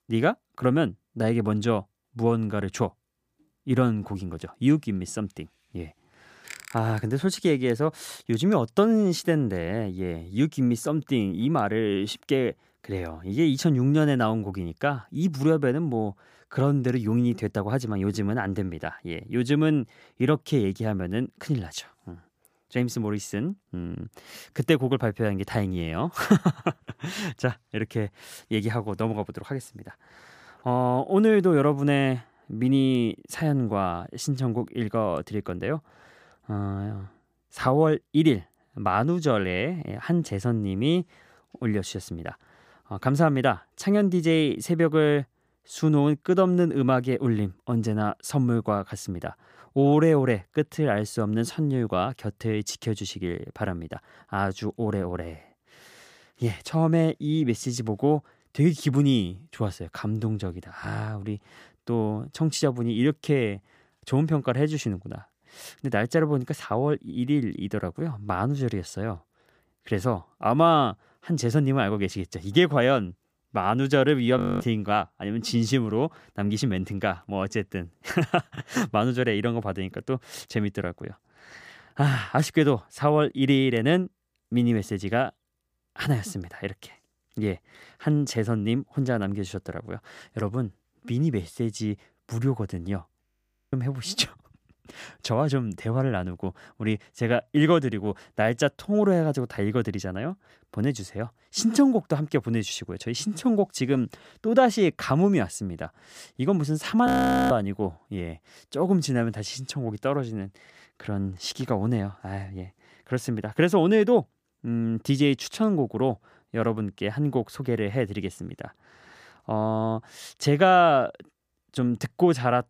네가 그러면 나에게 먼저 무언가를 줘 이런 곡인 거죠. You Give Me Something. 예. 아 근데 솔직히 얘기해서 요즘이 어떤 시대인데, 예. You Give Me Something 이 말을 쉽게 그래요. 이게 2006년에 나온 곡이니까 이 무렵에는 뭐 그런대로 용인이 됐다고 하지만 요즘은 안 됩니다. 예. 요즘은 이렇게 얘기하면 큰일 나죠. 제임스 모리슨 음, 그때 곡을 발표한 게 다행이에요. 자 이렇게 얘기하고 넘어가 보도록 하겠습니다. 어, 오늘도 여러분의 미니 사연과 신청곡 읽어 드릴 건데요. 어, 4월 1일 만우절에 한재선님이 올려주셨습니다. 어, 감사합니다. 창현 DJ 새벽을 수놓은 끝없는 음악의 울림 언제나 선물과 같습니다. 오래오래 끝을 알수 없는 선율과 곁을 지켜주시길 바랍니다. 아주 오래오래. 예, 처음에 이 메시지 보고 되게 기분이 좋았어요. 감동적이다. 아 우리 또 청취자분이 이렇게 좋은 평가를 해주시는구나. 근데 날짜를 보니까 4월 1일이더라고요. 만우절이었어요. 그래서 아마 한재선님은 알고 계시겠죠. 이게 과연 만우절을 위한 멘트인가? 아니면 진심으로 남기신 멘트인가? 뭐, 어쨌든. 만우절에 이런 거 받으니까 또 재밌더라고요. 아, 아쉽게도 4월 1일에는 미니 메시지가 하나였습니다. 이렇게. 예. 한재선님 혼자 남겨주셨더라고요. 여러분, 미니 메시지 무료거든요. 좀 해보시죠. 저와 좀 대화를 나누고 우리 제가 읽어 드리고 날짜 통으로 해 가지고 다 읽어 드리잖아요. 보내 주세요. 신청곡도 함께 보내 주시고요. 저희 신청곡 지금 또 다시 가뭄이 왔습니다. 이건 무슨 사만사원도 아니고 예. 조금 지나면 다시 신청곡이 떨어지는 그런 시기가 오네요. 아, 예. 그렇습니다. 그래서 오늘도 음 DJ 추천곡으로 여러분께 한곡 소개를 해 드리겠습니다. 어, 제가 좀 듣고